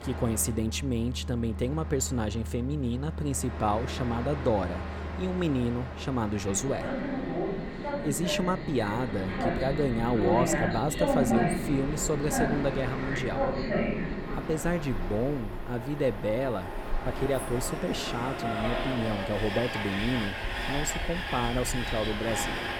que coincidentemente também tem uma personagem feminina principal chamada Dora e um menino chamado Josué. Existe uma piada que para ganhar o Oscar basta fazer um filme sobre a Segunda Guerra Mundial. Apesar de bom, A Vida é Bela, com aquele ator super chato na minha opinião, que é o Roberto Benini, não se compara ao Central do Brasil.